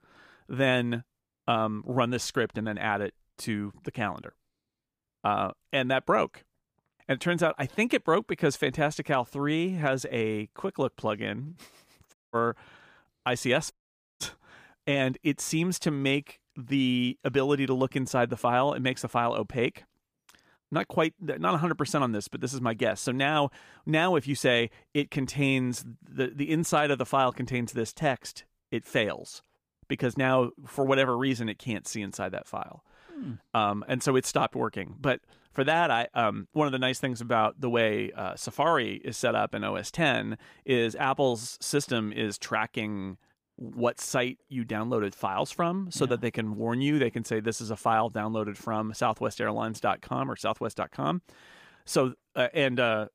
then um, run this script and then add it to the calendar. Uh, and that broke. And it turns out I think it broke because Fantastical 3 has a quick look plugin. For ICS files, and it seems to make the ability to look inside the file, it makes the file opaque. Not quite, not 100% on this, but this is my guess. So now, now if you say it contains the, the inside of the file contains this text, it fails because now for whatever reason it can't see inside that file hmm. um, and so it stopped working but for that I um, one of the nice things about the way uh, Safari is set up in OS 10 is Apple's system is tracking what site you downloaded files from so yeah. that they can warn you they can say this is a file downloaded from Southwest or Southwestcom so uh, and uh